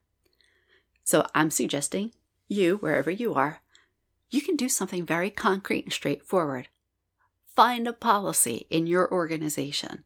so i'm suggesting you wherever you are you can do something very concrete and straightforward find a policy in your organization